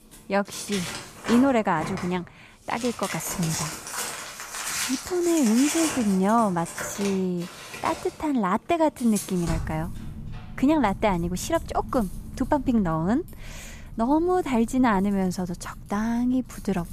역시 이 노래가 아주 그냥 딱일 것 같습니다. 기분의 음색은요, 마치 따뜻한 라떼 같은 느낌이랄까요? 그냥 라떼 아니고 시럽 조금 두펌핑 넣은 너무 달지는 않으면서도 적당히